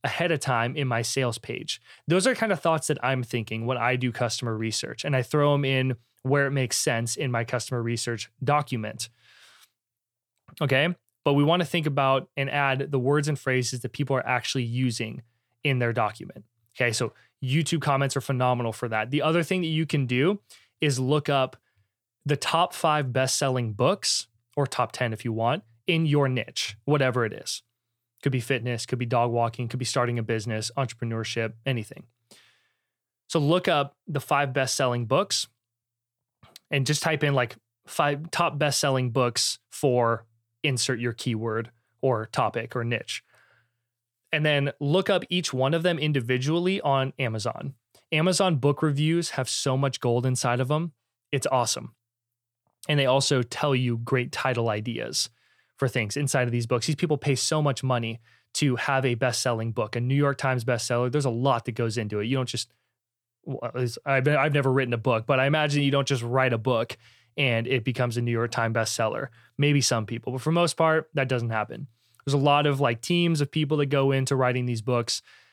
ahead of time in my sales page? Those are kind of thoughts that I'm thinking when I do customer research and I throw them in where it makes sense in my customer research document, okay? But we want to think about and add the words and phrases that people are actually using in their document. Okay, so YouTube comments are phenomenal for that. The other thing that you can do is look up the top five best selling books or top 10 if you want in your niche, whatever it is. Could be fitness, could be dog walking, could be starting a business, entrepreneurship, anything. So look up the five best selling books and just type in like five top best selling books for. Insert your keyword or topic or niche, and then look up each one of them individually on Amazon. Amazon book reviews have so much gold inside of them; it's awesome, and they also tell you great title ideas for things inside of these books. These people pay so much money to have a best-selling book, a New York Times bestseller. There's a lot that goes into it. You don't just—I've—I've never written a book, but I imagine you don't just write a book. And it becomes a New York Times bestseller. Maybe some people, but for the most part, that doesn't happen. There's a lot of like teams of people that go into writing these books